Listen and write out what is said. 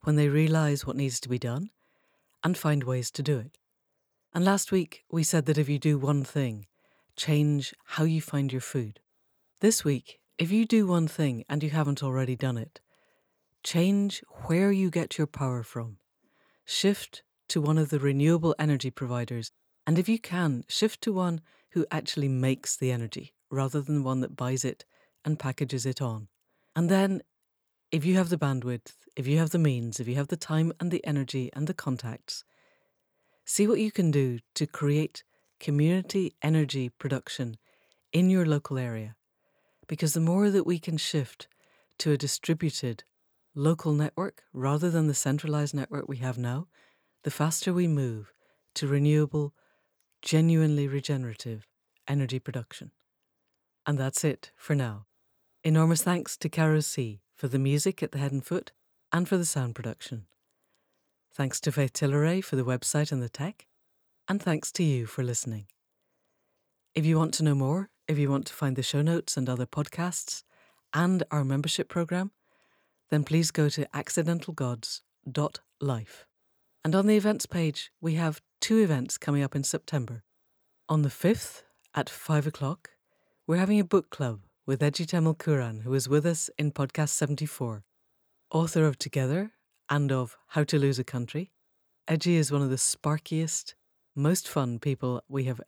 when they realize what needs to be done and find ways to do it and last week we said that if you do one thing change how you find your food this week, if you do one thing and you haven't already done it, change where you get your power from. Shift to one of the renewable energy providers. And if you can, shift to one who actually makes the energy rather than one that buys it and packages it on. And then, if you have the bandwidth, if you have the means, if you have the time and the energy and the contacts, see what you can do to create community energy production in your local area. Because the more that we can shift to a distributed local network rather than the centralized network we have now, the faster we move to renewable, genuinely regenerative energy production. And that's it for now. Enormous thanks to Caro C for the music at the Head and Foot and for the sound production. Thanks to Faith Tilleray for the website and the tech. And thanks to you for listening. If you want to know more, if you want to find the show notes and other podcasts and our membership program, then please go to accidentalgods.life. And on the events page, we have two events coming up in September. On the 5th at 5 o'clock, we're having a book club with Eji Temelkuran, who is with us in Podcast 74. Author of Together and of How to Lose a Country, Eji is one of the sparkiest, most fun people we have